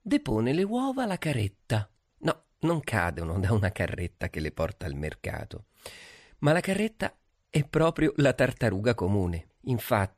depone le uova alla caretta no, non cadono da una carretta che le porta al mercato ma la carretta è proprio la tartaruga comune